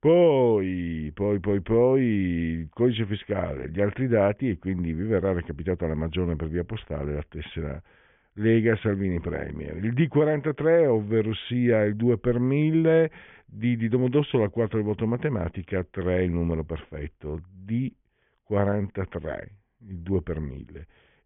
Poi, poi poi poi il codice fiscale, gli altri dati e quindi vi verrà recapitata la maggiore per via postale la tessera Lega Salvini Premier. Il D43, ovvero sia il 2 per 1000 di, di Domodosso Domodossola 4 del voto matematica 3 il numero perfetto, D43, il 2 per 1000